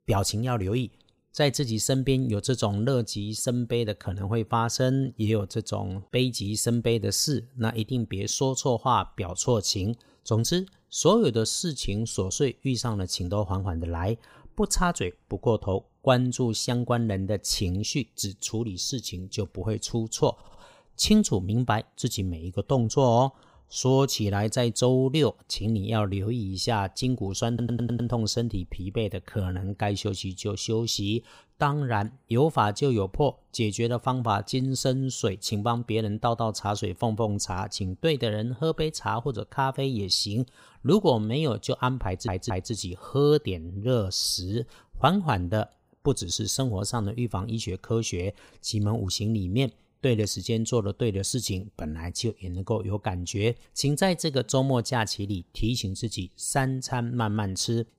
表情要留意。在自己身边有这种乐极生悲的可能会发生，也有这种悲极生悲的事，那一定别说错话，表错情。总之，所有的事情琐碎遇上了，请都缓缓的来，不插嘴，不过头，关注相关人的情绪，只处理事情就不会出错，清楚明白自己每一个动作哦。说起来，在周六，请你要留意一下筋骨酸痛、身体疲惫的可能，该休息就休息。当然，有法就有破，解决的方法：金生水，请帮别人倒倒茶水、奉奉茶，请对的人喝杯茶或者咖啡也行。如果没有，就安排自己喝点热食，缓缓的。不只是生活上的预防，医学科学、奇门五行里面。对的时间做的对的事情本来就也能够有感觉，请在这个周末假期里提醒自己三餐慢慢吃